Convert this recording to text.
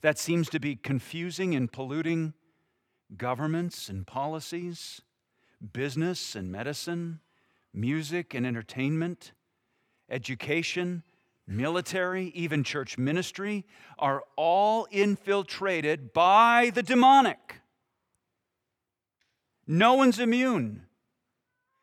that seems to be confusing and polluting governments and policies, business and medicine, music and entertainment, education, military, even church ministry, are all infiltrated by the demonic. No one's immune.